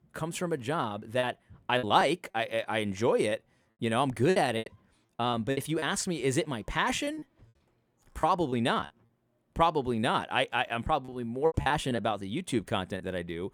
comes from a job that I like I, I enjoy it, you know I'm good at it. Um, but if you ask me, is it my passion? Probably not. Probably not. I, I I'm probably more passionate about the YouTube content that I do,